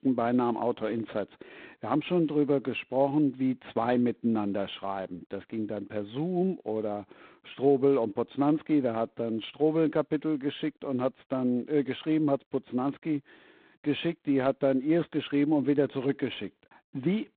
Beinamen Autor Insights. Wir haben schon darüber gesprochen, wie zwei miteinander schreiben. Das ging dann per Zoom oder Strobel und Poznanski, da hat dann Strobel ein Kapitel geschickt und hat es dann, äh, geschrieben, hat es Poznanski geschickt, die hat dann ihr geschrieben und wieder zurückgeschickt. Wie